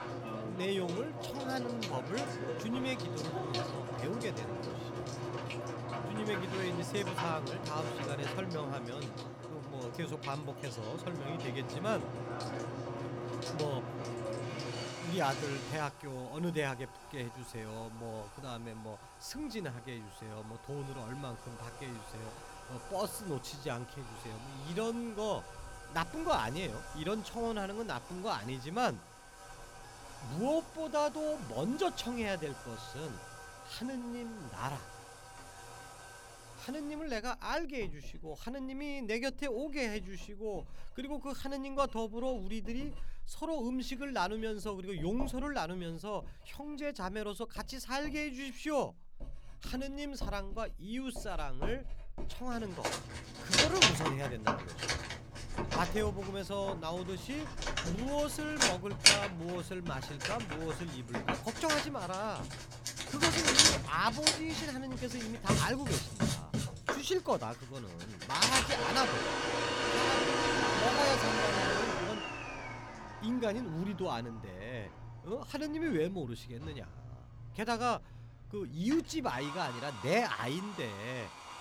내용을 청하는 법을 주님의 기도를 통해서 배우게 되는 것이죠. 주님의 기도의 이제 세부 사항을 다음 시간에 설명하면 뭐 계속 반복해서 설명이 되겠지만 뭐. 우리 아들 대학교 어느 대학에 붙게 해주세요. 뭐 그다음에 뭐 승진하게 해주세요. 뭐 돈으로 얼만큼 받게 해주세요. 어 버스 놓치지 않게 해주세요. 뭐 이런 거 나쁜 거 아니에요. 이런 청원하는 건 나쁜 거 아니지만 무엇보다도 먼저 청해야 될 것은 하느님 나라. 하느님을 내가 알게 해주시고 하느님이 내 곁에 오게 해주시고 그리고 그 하느님과 더불어 우리들이 서로 음식을 나누면서 그리고 용서를 나누면서 형제자매로서 같이 살게 해주십시오. 하느님 사랑과 이웃 사랑을 청하는 거. 그거를 우선해야 된다는 것이죠. 마테오복음에서 나오듯이 무엇을 먹을까 무엇을 마실까 무엇을 입을까 걱정하지 마라. 그것은 이미 아버지이신 하느님께서 이미 다 알고 계신다. 주실 거다. 그거는 말하지 않아도 사람이 먹어야 산다는 거는 그건 인간인 우리도 아는데 어 하느님이 왜 모르시겠느냐. 게다가 그 이웃집 아이가 아니라 내 아이인데